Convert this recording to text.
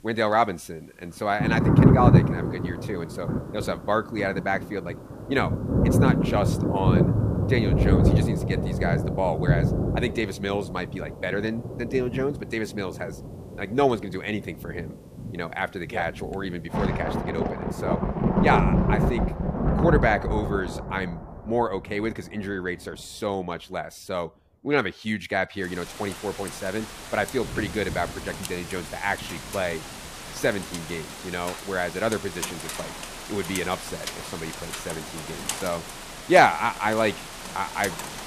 Wendell Robinson, and so I, and I think Kenny Galladay can have a good year too. And so they also have Barkley out of the backfield. Like you know, it's not just on Daniel Jones; he just needs to get these guys the ball. Whereas I think Davis Mills might be like better than than Daniel Jones, but Davis Mills has like no one's going to do anything for him you know after the yeah. catch or, or even before the catch to get open and so yeah i think quarterback overs i'm more okay with because injury rates are so much less so we don't have a huge gap here you know 24.7 but i feel pretty good about projecting danny jones to actually play 17 games you know whereas at other positions it's like it would be an upset if somebody played 17 games so yeah i, I like I, I